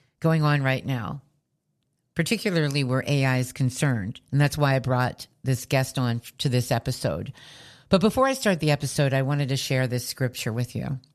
going on right now. Particularly, where AI is concerned, and that's why I brought this guest on to this episode. But before I start the episode, I wanted to share this scripture with you.